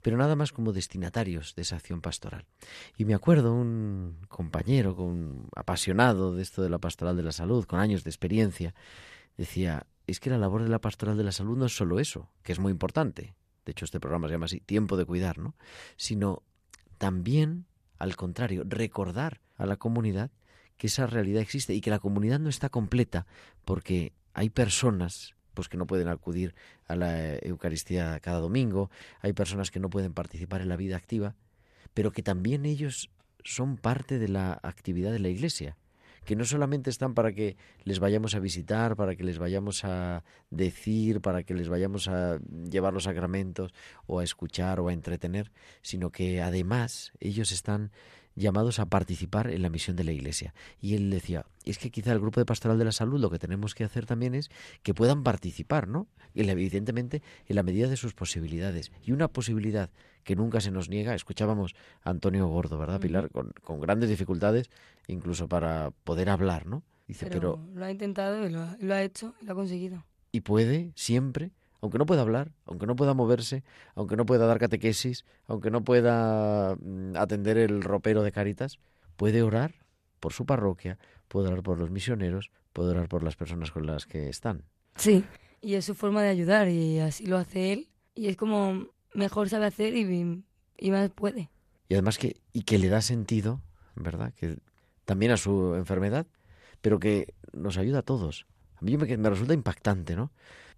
pero nada más como destinatarios de esa acción pastoral. Y me acuerdo un compañero un apasionado de esto de la Pastoral de la Salud, con años de experiencia, decía, es que la labor de la Pastoral de la Salud no es solo eso, que es muy importante. De hecho este programa se llama así Tiempo de cuidar, ¿no? Sino también, al contrario, recordar a la comunidad que esa realidad existe y que la comunidad no está completa porque hay personas pues que no pueden acudir a la Eucaristía cada domingo, hay personas que no pueden participar en la vida activa, pero que también ellos son parte de la actividad de la iglesia que no solamente están para que les vayamos a visitar, para que les vayamos a decir, para que les vayamos a llevar los sacramentos, o a escuchar, o a entretener, sino que además ellos están llamados a participar en la misión de la iglesia. Y él decía, es que quizá el grupo de pastoral de la salud lo que tenemos que hacer también es que puedan participar, ¿no? Evidentemente, en la medida de sus posibilidades. Y una posibilidad que nunca se nos niega, escuchábamos a Antonio Gordo, ¿verdad, Pilar, con, con grandes dificultades, incluso para poder hablar, ¿no? Dice, pero... pero... Lo ha intentado, y lo ha hecho, y lo ha conseguido. Y puede, siempre. Aunque no pueda hablar, aunque no pueda moverse, aunque no pueda dar catequesis, aunque no pueda atender el ropero de caritas, puede orar por su parroquia, puede orar por los misioneros, puede orar por las personas con las que están. Sí, y es su forma de ayudar, y así lo hace él, y es como mejor sabe hacer y, y más puede. Y además que, y que le da sentido, verdad, que también a su enfermedad, pero que nos ayuda a todos. A mí me me resulta impactante, ¿no?